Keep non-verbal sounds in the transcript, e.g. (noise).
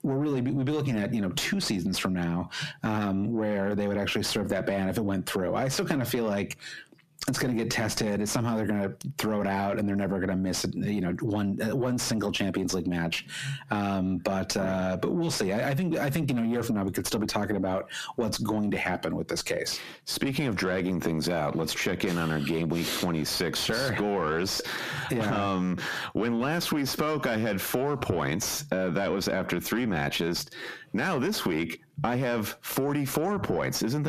we're really we'd be looking at you know two seasons from now um where they would actually serve that ban if it went through i still kind of feel like it's going to get tested. It's somehow they're going to throw it out, and they're never going to miss it, you know one one single Champions League match. Um, But right. uh, but we'll see. I, I think I think you know a year from now we could still be talking about what's going to happen with this case. Speaking of dragging things out, let's check in on our game week twenty six (sighs) sure. scores. Yeah. Um, when last we spoke, I had four points. Uh, that was after three matches. Now this week I have forty four points. Isn't